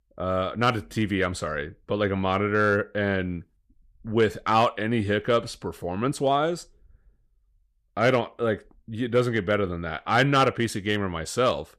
uh not a tv i'm sorry but like a monitor and without any hiccups performance-wise i don't like it doesn't get better than that i'm not a pc gamer myself